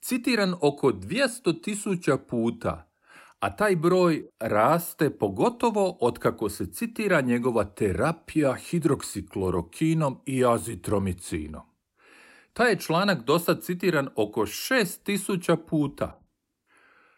citiran oko tisuća puta, a taj broj raste pogotovo od kako se citira njegova terapija hidroksiklorokinom i azitromicinom. Taj je članak dosad citiran oko 6.000 puta.